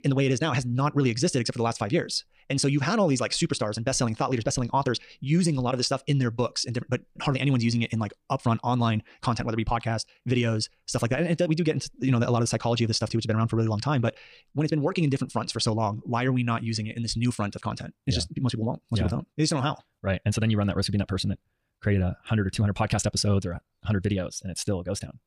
in the way it is now it has not really existed except for the last five years and so you've had all these like superstars and best-selling thought leaders best-selling authors using a lot of this stuff in their books and different but hardly anyone's using it in like upfront online content whether it be podcast videos stuff like that and, and it, we do get into you know the, a lot of the psychology of this stuff too which has been around for a really long time but when it's been working in different fronts for so long, why are we not using it in this new front of content? It's yeah. just most people won't. Most yeah. people don't. They just don't know how. Right. And so then you run that risk of being that person that created a hundred or two hundred podcast episodes or a hundred videos and it's still a ghost town.